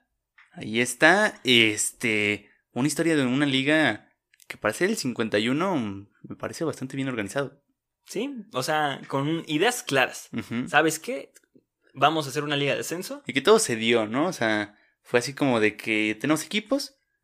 Ahí está este una historia de una liga que ser el 51 me parece bastante bien organizado. Sí, o sea, con ideas claras. Uh-huh. ¿Sabes qué? Vamos a hacer una liga de ascenso. Y que todo se dio, ¿no? O sea, fue así como de que tenemos equipos.